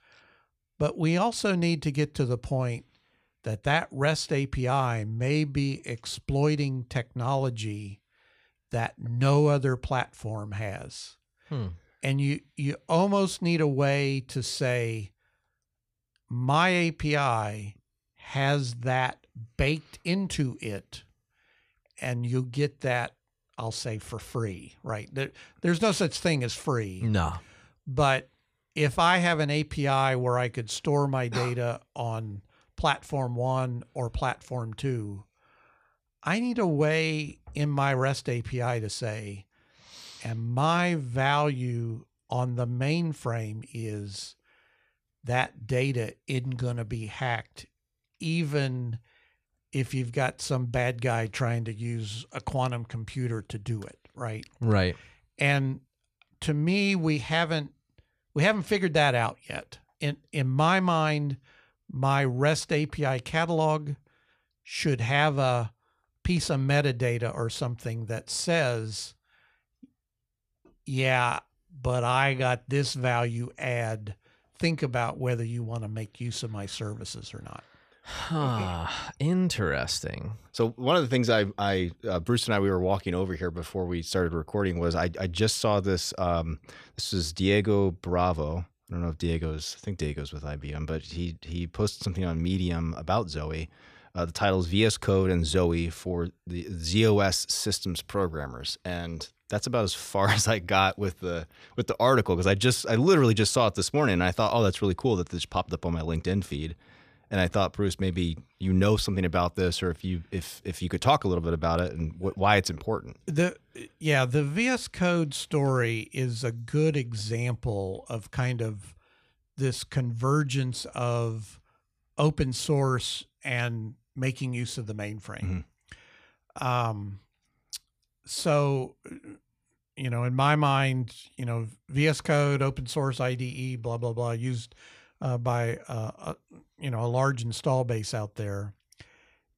But we also need to get to the point that that REST API may be exploiting technology that no other platform has. Hmm. And you, you almost need a way to say, my API has that baked into it. And you get that, I'll say for free, right? There, there's no such thing as free. No. But if I have an API where I could store my data on platform one or platform two, I need a way in my REST API to say, and my value on the mainframe is that data isn't going to be hacked, even if you've got some bad guy trying to use a quantum computer to do it. Right. Right. And to me, we haven't, we haven't figured that out yet. In, in my mind, my REST API catalog should have a piece of metadata or something that says, yeah but i got this value add think about whether you want to make use of my services or not huh. okay. interesting so one of the things i I, uh, bruce and i we were walking over here before we started recording was i, I just saw this um, this is diego bravo i don't know if diego's i think diego's with ibm but he he posted something on medium about zoe uh, the title's vs code and zoe for the zos systems programmers and that's about as far as I got with the with the article because I just I literally just saw it this morning and I thought oh that's really cool that this popped up on my LinkedIn feed and I thought Bruce maybe you know something about this or if you if if you could talk a little bit about it and wh- why it's important. The yeah, the VS Code story is a good example of kind of this convergence of open source and making use of the mainframe. Mm-hmm. Um so, you know, in my mind, you know, VS Code, open source IDE, blah blah blah, used uh, by uh, uh, you know a large install base out there,